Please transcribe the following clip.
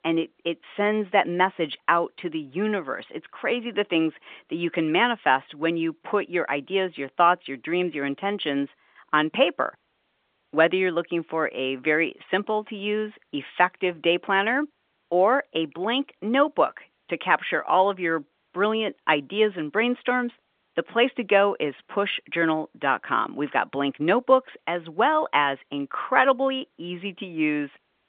and it, it sends that message out to the universe. It's crazy the things that you can manifest when you put your ideas, your thoughts, your dreams, your intentions on paper. Whether you're looking for a very simple to use, effective day planner or a blank notebook to capture all of your brilliant ideas and brainstorms, the place to go is pushjournal.com. We've got blank notebooks as well as incredibly easy to use